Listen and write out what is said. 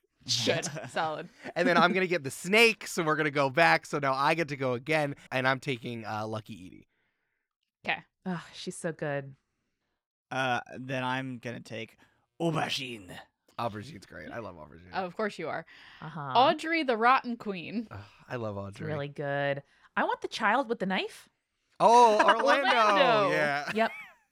Should solid, and then I'm gonna get the snake, so we're gonna go back. So now I get to go again, and I'm taking uh, Lucky Edie. Okay, she's so good. Uh, then I'm gonna take Aubergine. Aubergine's great. I love Aubergine. Oh, of course you are, uh-huh. Audrey the Rotten Queen. Uh, I love Audrey. It's really good. I want the child with the knife. Oh, Orlando. Orlando. Yeah. Yep.